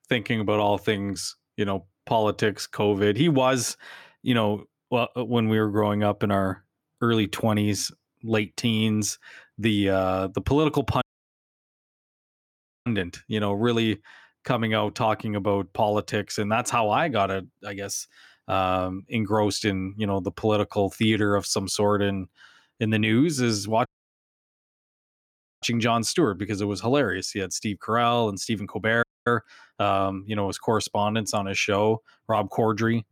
thinking about all things you know politics covid he was you know when we were growing up in our early 20s late teens the uh the political pundit you know really coming out talking about politics and that's how i got it i guess um engrossed in you know the political theater of some sort and in the news is watching John Stewart because it was hilarious. He had Steve Carell and Stephen Colbert, um, you know, his correspondents on his show, Rob Corddry